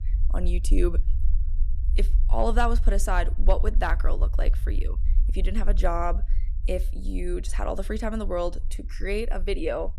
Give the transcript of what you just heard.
on YouTube. If all of that was put aside, what would that girl look like for you? If you didn't have a job, if you just had all the free time in the world to create a video